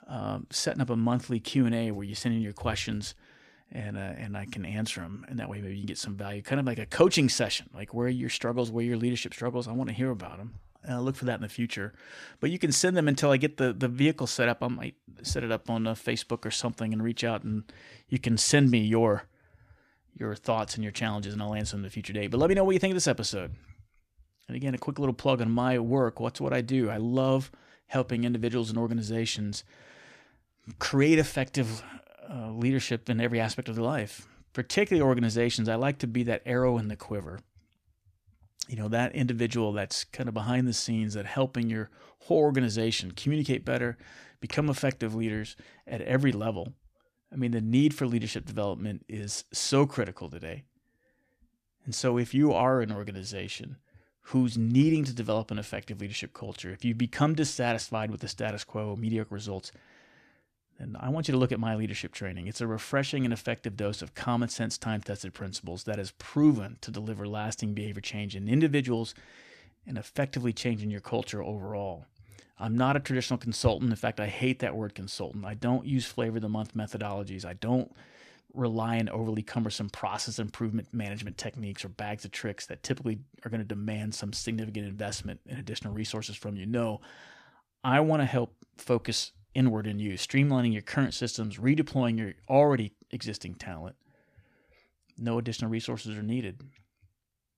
uh, setting up a monthly Q&A where you send in your questions and, uh, and I can answer them. And that way maybe you can get some value. Kind of like a coaching session. Like where are your struggles? Where are your leadership struggles? I want to hear about them. Uh, look for that in the future. But you can send them until I get the, the vehicle set up. I might set it up on uh, Facebook or something and reach out, and you can send me your your thoughts and your challenges, and I'll answer them in the future day. But let me know what you think of this episode. And again, a quick little plug on my work what's what I do? I love helping individuals and organizations create effective uh, leadership in every aspect of their life, particularly organizations. I like to be that arrow in the quiver. You know, that individual that's kind of behind the scenes that helping your whole organization communicate better, become effective leaders at every level. I mean, the need for leadership development is so critical today. And so, if you are an organization who's needing to develop an effective leadership culture, if you become dissatisfied with the status quo, mediocre results, and I want you to look at my leadership training. It's a refreshing and effective dose of common sense time-tested principles that is proven to deliver lasting behavior change in individuals and effectively change in your culture overall. I'm not a traditional consultant. In fact, I hate that word consultant. I don't use flavor of the month methodologies. I don't rely on overly cumbersome process improvement management techniques or bags of tricks that typically are going to demand some significant investment and additional resources from you. No. I want to help focus inward in you streamlining your current systems redeploying your already existing talent no additional resources are needed